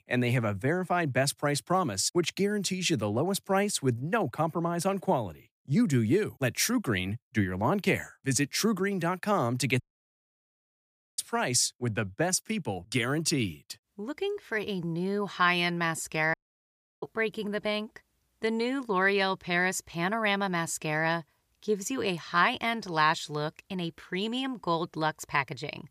and they have a verified best price promise, which guarantees you the lowest price with no compromise on quality. You do you. Let TrueGreen do your lawn care. Visit truegreen.com to get best price with the best people guaranteed. Looking for a new high end mascara without breaking the bank? The new L'Oreal Paris Panorama Mascara gives you a high end lash look in a premium gold luxe packaging.